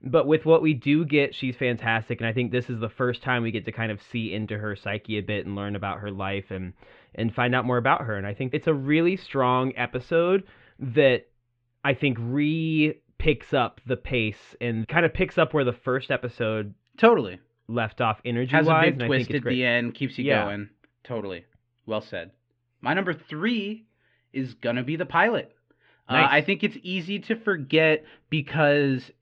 but with what we do get, she's fantastic, and I think this is the first time we get to kind of see into her psyche a bit and learn about her life and, and find out more about her. And I think it's a really strong episode that I think re picks up the pace and kind of picks up where the first episode totally left off. Energy Hasn't wise, twisted I think the end keeps you yeah. going. Totally, well said. My number three is gonna be the pilot. Uh, nice. I think it's easy to forget because